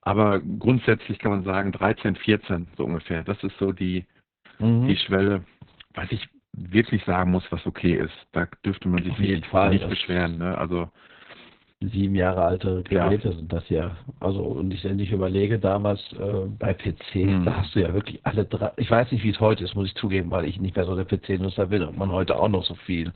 Aber grundsätzlich kann man sagen, 13, 14 so ungefähr. Das ist so die, mhm. die Schwelle. Was ich wirklich sagen muss was okay ist da dürfte man sich Auf jeden nicht, Fall. nicht beschweren ne? also sieben Jahre alte Geräte ja. sind das ja also und ich denke ich überlege damals äh, bei PCs hm. da hast du ja wirklich alle drei ich weiß nicht wie es heute ist muss ich zugeben weil ich nicht mehr so der PC Nutzer bin Ob man heute auch noch so viel